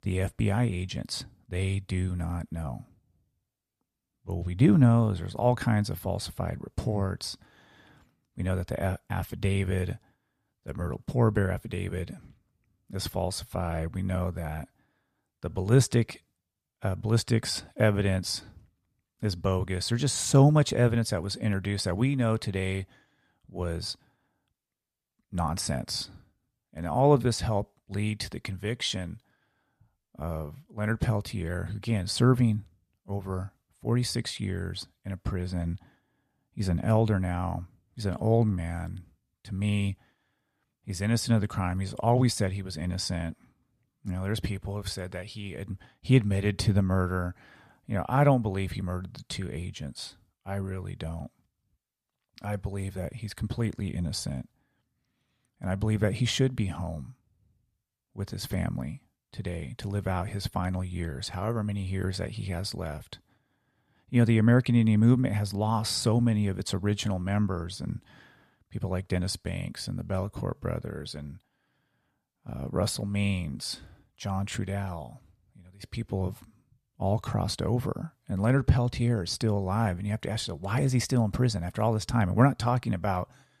the FBI agents. They do not know. But what we do know is there's all kinds of falsified reports. We know that the affidavit, the Myrtle Poor Bear affidavit, is falsified. We know that the ballistic, uh, ballistics evidence is bogus. There's just so much evidence that was introduced that we know today was nonsense. And all of this helped lead to the conviction of Leonard Peltier, who again, serving over... 46 years in a prison. He's an elder now. He's an old man. To me, he's innocent of the crime. He's always said he was innocent. You know, there's people who've said that he ad- he admitted to the murder. You know, I don't believe he murdered the two agents. I really don't. I believe that he's completely innocent. And I believe that he should be home with his family today to live out his final years, however many years that he has left you know, the american indian movement has lost so many of its original members and people like dennis banks and the bellocourt brothers and uh, russell means, john trudell, you know, these people have all crossed over. and leonard peltier is still alive, and you have to ask, yourself, why is he still in prison after all this time? and we're not talking about